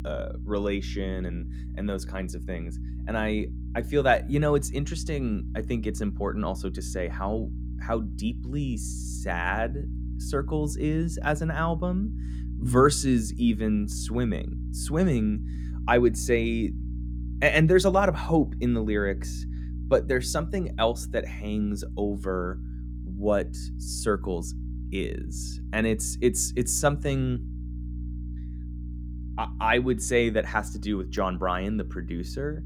relation and and those kinds of things. And I I feel that you know it's interesting. I think it's important also to say how how deeply sad circles is as an album, versus mm-hmm. even swimming. Swimming, I would say, and, and there's a lot of hope in the lyrics, but there's something else that hangs over. What circles is, and it's it's it's something I, I would say that has to do with John Bryan, the producer,